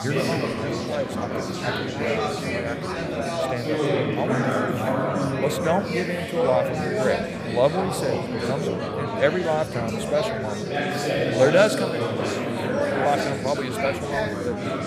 here's a moment. Here's a place I could I could be brave. Here's somebody I could stand up for. I want to encourage you. Let's don't give in to a life of regret. I love what he says. There comes in every lifetime a special moment. Well, there does come in in your lifetime probably a special moment, but